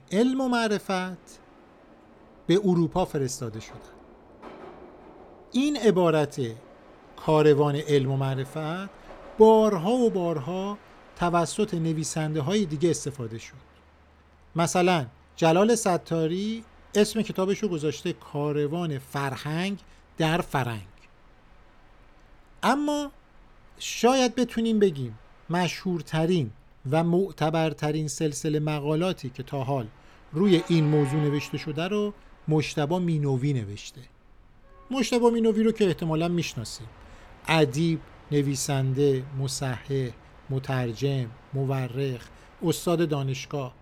علم و معرفت به اروپا فرستاده شدند این عبارت کاروان علم و معرفت بارها و بارها توسط نویسنده های دیگه استفاده شد مثلا جلال ستاری اسم کتابش رو گذاشته کاروان فرهنگ در فرنگ اما شاید بتونیم بگیم مشهورترین و معتبرترین سلسله مقالاتی که تا حال روی این موضوع نوشته شده رو مشتبا مینوی نوشته مشتبا مینوی رو که احتمالا میشناسیم ادیب نویسنده مصحح مترجم مورخ استاد دانشگاه